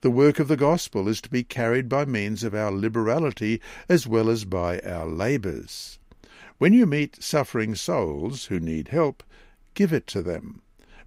The work of the gospel is to be carried by means of our liberality as well as by our labours. When you meet suffering souls who need help, give it to them.